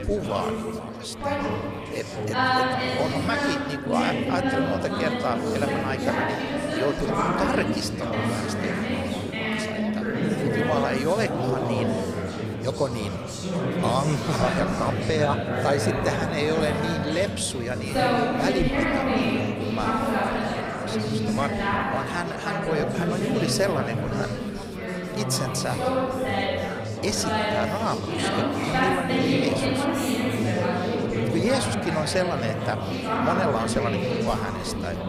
kuvaan Jumalasta. Et, et, et onhan mäkin, niin kun ajattelen monta kertaa elämän aikana, niin, niin joutuu niin tarkistamaan vähän sitä Jumalakuvaansa, että että Jumala ei olekaan niin joko niin ankara ja kapea, tai sitten hän ei ole niin lepsu ja niin välinpitämätön kuin mä olen ajatellut asioista. Vaan, vaan hän, hän, voi, hän on juuri sellainen, kun hän itsensä esittää raamatus ja, ja millainen Jeesus on. Ja kun Jeesuskin on sellainen, että monella on sellainen kuva hänestä,